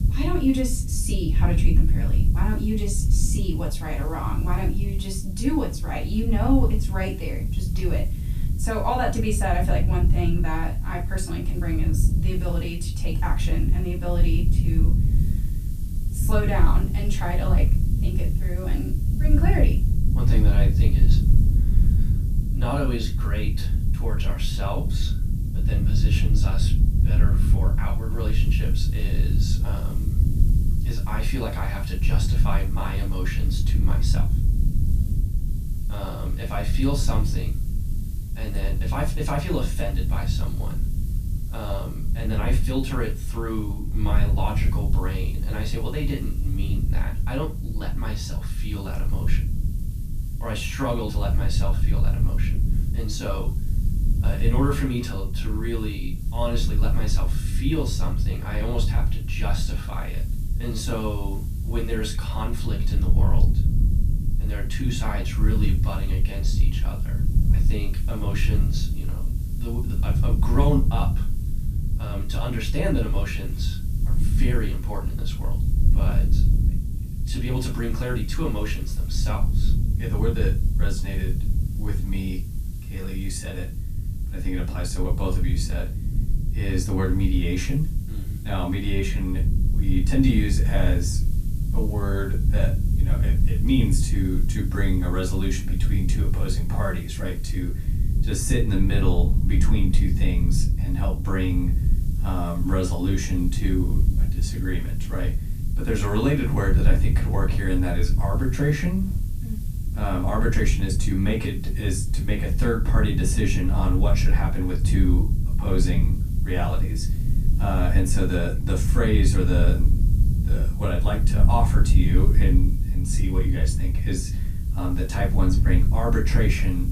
why don't you just see how to treat them fairly? Why don't you just see what's right or wrong? Why don't you just do what's right? You know it's right there. Just do it. So all that to be said, I feel like one thing that I personally can bring is the ability to take action and the ability to slow down and try to like think it through and bring clarity. One thing that I think is not always great towards ourselves, but then positions us better for outward relationships is um, is i feel like i have to justify my emotions to myself um, if i feel something and then if i f- if i feel offended by someone um, and then i filter it through my logical brain and i say well they didn't mean that i don't let myself feel that emotion or i struggle to let myself feel that emotion and so uh, in order for me to to really honestly let myself feel something, I almost have to justify it. And so when there's conflict in the world and there are two sides really butting against each other, I think emotions, you know, the, the, I've, I've grown up um, to understand that emotions are very important in this world. But to be able to bring clarity to emotions themselves. Yeah, the word that resonated with me, Kayla, you said it. But I think it applies to what both of you said, is the word mediation. Mm-hmm. Now, mediation, we tend to use as a word that you know it, it means to to bring a resolution between two opposing parties, right? To to sit in the middle between two things and help bring um, resolution to a disagreement, right? But there's a related word that I think could work here, and that is arbitration. Mm. Um, arbitration is to make it is to make a third party decision on what should happen with two opposing realities. Uh, and so the the phrase or the, the what I'd like to offer to you and, and see what you guys think is um, that type ones bring arbitration